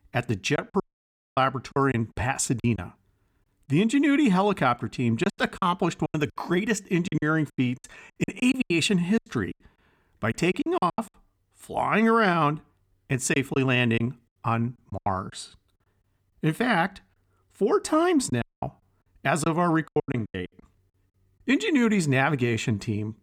at the Jet Propulsion Laboratory in Pasadena. The Ingenuity helicopter team just accomplished one of the greatest engineering feats in aviation history by taking off. Flying around and safely landing on Mars. In fact, four times now as of our recording date. Ingenuity's navigation team